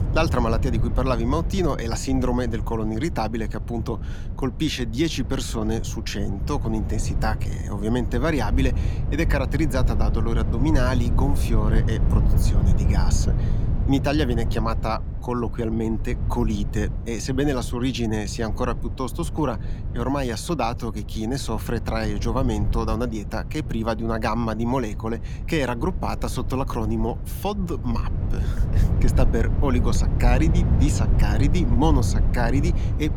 L'altra malattia di cui parlavi Mautino è la sindrome del colon irritabile che appunto colpisce 10 persone su 100 con intensità che è ovviamente variabile ed è caratterizzata da dolori addominali, gonfiore e produzione di gas. In Italia viene chiamata colloquialmente colite e sebbene la sua origine sia ancora piuttosto oscura è ormai assodato che chi ne soffre trae giovamento da una dieta che è priva di una gamma di molecole che è raggruppata sotto l'acronimo FODMAP, che sta per oligosaccaridi, disaccaridi, monosaccaridi e